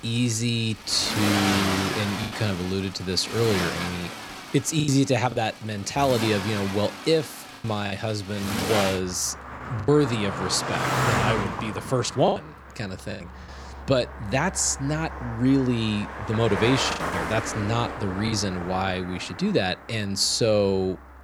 easy to, and you kind of alluded to this earlier, Amy, it's easy to have that mentality of, you know, well, if my husband was. Worthy of respect, then I would be the first one, kind of thing. But that's not really the motivation here. That's not the reason why we should do that. And so,